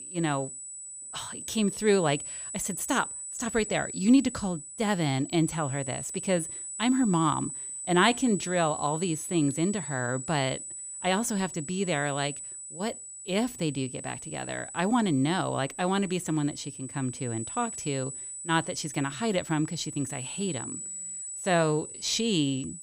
you know, oh, it came through. Like I said, stop, stop right there. You need to call Devin and tell her this because I'm her mom and I can drill all these things into her, but I also have to be there. Like what, if they do get back together i want to know like i want to be someone that she can come to and talk to not that she's going to hide it from because she thinks i hate him mm-hmm. so she